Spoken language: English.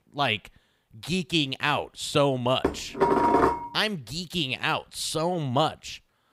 like geeking out so much. I'm geeking out so much.